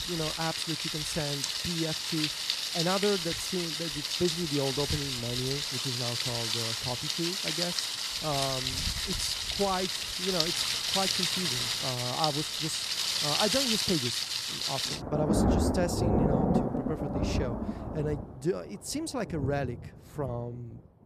you know apps that you can send PDF to another that's in, that it's basically the old opening menu which is now called uh, copy to I guess um, it's quite you know it's quite confusing uh, I was just uh, I don't use Pages often but I was just testing you know to prepare for this show and I do, it seems like a relic from.